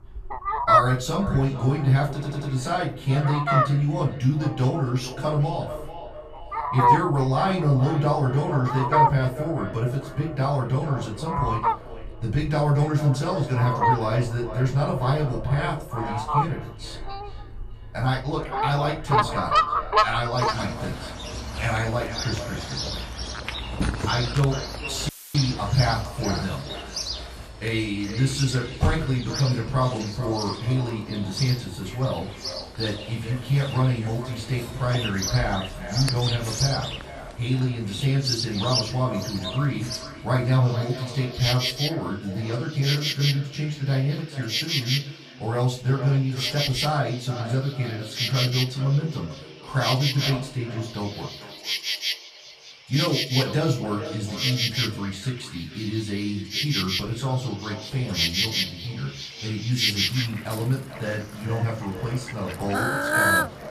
Are at some point going to have to decide can they continue on? Do the donors cut them off? If they're relying on low dollar donors, they've got a path forward. But if it's big dollar donors at some point, the big dollar donors themselves are going to have to realize that there's not a viable path for these candidates. And I look, I like Tim Scott and I like Mike Pence and I like Chris Christie. I don't see a path for them. A, this is a, frankly becoming a problem for Haley and DeSantis as well. That if you can't run a multi state primary path, you don't have a path. Haley and DeSantis and Ramaswamy, to a degree, right now have multi state paths forward. The other candidates are going to need to change the dynamics here soon, or else they're going to need to step aside so these other candidates can try to build some momentum. Crowded debate stages don't work. You know, what does work is the Eden Pure 360. It is a heater, but it's also a great fan when you don't need the heater. And it uses a heating element that you don't have to replace. It's not a bulb, it's got a